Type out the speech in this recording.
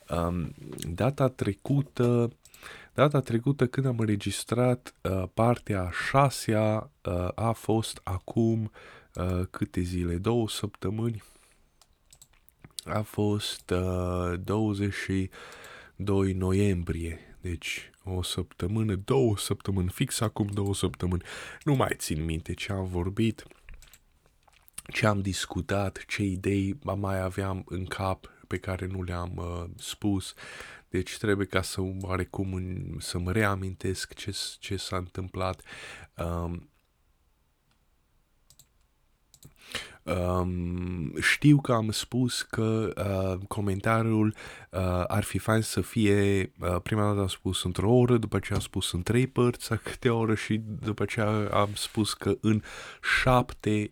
Data trecută, data trecută când am înregistrat partea a șasea, a fost acum câte zile, două săptămâni, a fost uh, 22 noiembrie, deci o săptămână, două săptămâni, fix acum două săptămâni. Nu mai țin minte ce am vorbit, ce am discutat, ce idei mai aveam în cap pe care nu le-am uh, spus. Deci trebuie ca să oarecum să-mi reamintesc ce, ce s-a întâmplat... Uh, Um, știu că am spus că uh, comentariul uh, ar fi fain să fie uh, prima dată am spus într-o oră, după ce am spus în trei părți, sau câte oră, și după ce am spus că în 7